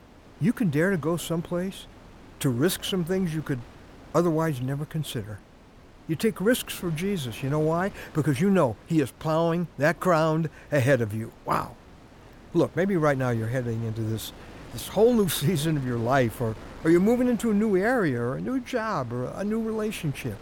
you can dare to go someplace to risk some things you could otherwise never consider you take risks for jesus you know why because you know he is plowing that ground ahead of you wow look maybe right now you're heading into this this whole new season of your life or or you're moving into a new area or a new job or a new